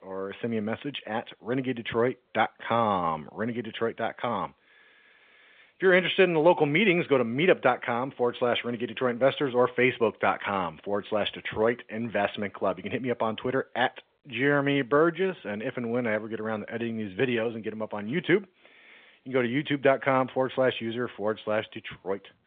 or send me a message at renegadedetroit.com renegadetroit.com. If you're interested in the local meetings, go to meetup.com forward slash Renegade Detroit Investors or facebook.com forward slash Detroit Investment Club. You can hit me up on Twitter at Jeremy Burgess, and if and when I ever get around to editing these videos and get them up on YouTube, you can go to youtube.com forward slash user forward slash Detroit